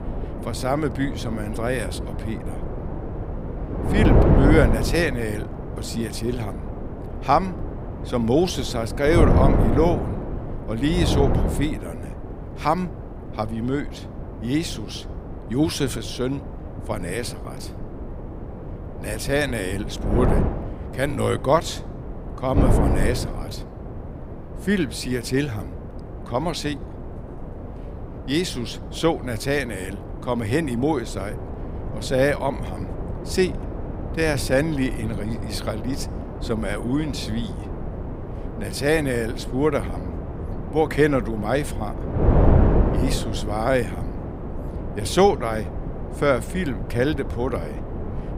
fra samme by som Andreas og Peter. Philip møder Nathanael og siger til ham: Ham, som Moses har skrevet om i loven, og lige så profeterne, ham har vi mødt, Jesus, Josefes søn, fra Nazareth. Nathanael spurgte: Kan noget godt komme fra Nazareth? Philip siger til ham: Kom og se. Jesus så Nathanael, kom hen imod sig og sagde om ham, Se, der er sandelig en israelit, som er uden svig. Nathanael spurgte ham, Hvor kender du mig fra? Jesus svarede ham, Jeg så dig, før film kaldte på dig,